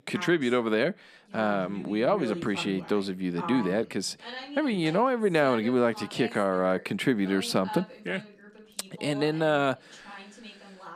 contribute over there. Um, we always appreciate those of you that do that because. Every you know, every now and again we like to kick our uh, contributor or something. Yeah, and then